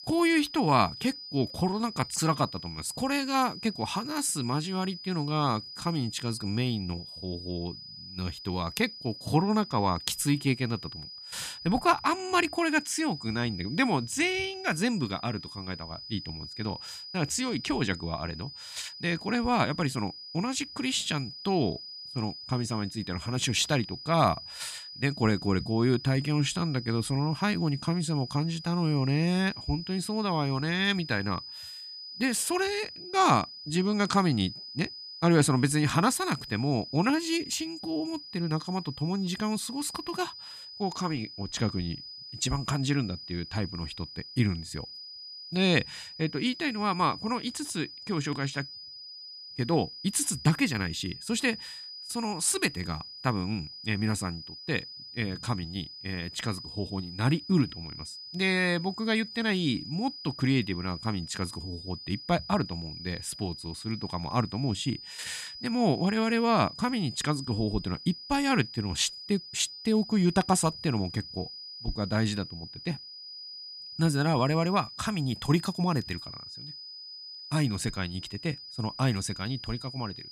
こういう人は結構コロナ禍辛かったと思います。これが結構話す交わりっていうのが、神に近づくメインの方法。の人はは結構コロナ禍はきつい経験だったと思うで僕はあんまりこれが強くないんだけどでも全員が全部があると考えた方がいいと思うんですけどだから強い強弱はあれの。でこれはやっぱりその同じクリスチャンとその神様についての話をしたりとかねこれこれこういう体験をしたんだけどその背後に神様を感じたのよね本当にそうだわよねみたいな。でそれが自分が神にねあるいはその別に話さなくても同じ信仰を持っている仲間と共に時間を過ごすことがこう神を近くに一番感じるんだっていうタイプの人っているんですよ。で、えー、と言いたいのはまあこの5つ今日紹介したけど5つだけじゃないしそしてその全てが多分皆さんにとって神にに近づく方法になりうると思いますで僕が言ってないもっとクリエイティブな神に近づく方法っていっぱいあると思うんでスポーツをするとかもあると思うしでも我々は神に近づく方法っていうのはいっぱいあるっていうのを知って,知っておく豊かさっていうのも結構僕は大事だと思っててなぜなら我々は神に取り囲まれてるからなんですよね愛の世界に生きててその愛の世界に取り囲まれてる